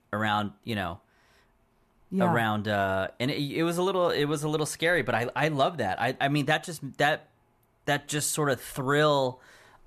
around you know yeah. around uh, and it, it was a little it was a little scary but i I love that I, I mean that just that that just sort of thrill